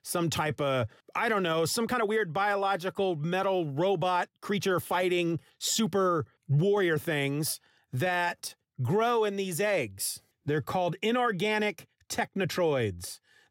some type of I don't know, some kind of weird biological metal robot creature fighting super. Warrior things that grow in these eggs. They're called inorganic technotroids.